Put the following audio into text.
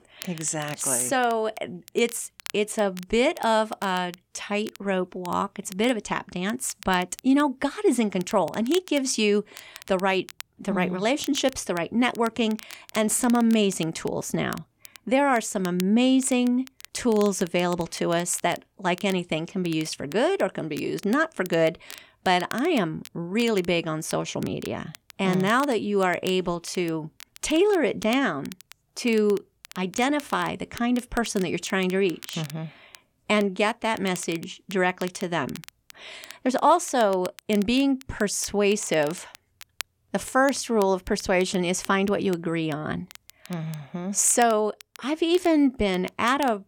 Exactly. So it's, it's a bit of a tightrope walk. It's a bit of a tap dance, but you know, God is in control and he gives you the right, the right relationships, the right networking and some amazing tools. Now there are some amazing tools available to us that like anything can be used for good or can be used not for good. But I am really big on social media. And mm-hmm. now that you are able to tailor it down to identify the kind of person that you're trying to reach mm-hmm. and get that message directly to them. There's also in being persuasive, the first rule of persuasion is find what you agree on. Mm-hmm. So I've even been at a